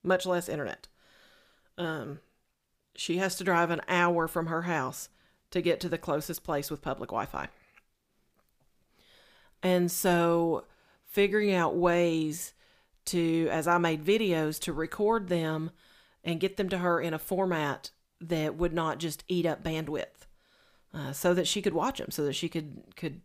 much less internet. Um, she has to drive an hour from her house to get to the closest place with public Wi Fi. And so, figuring out ways to, as I made videos, to record them and get them to her in a format that would not just eat up bandwidth uh, so that she could watch them, so that she could, could